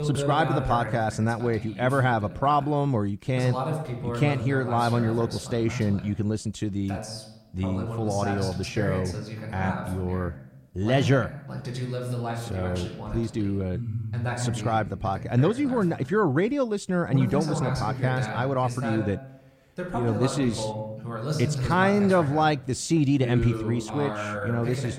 subscribe to the podcast and that way if you ever have a problem or you can't you can't hear it live on your local station you can listen to the the full audio of the show at your leisure so please do uh, subscribe to the podcast and those of you who are not, if you're a radio listener and you don't listen to podcasts i would offer to you that you know this is it's kind of like the cd to mp3 switch you know this is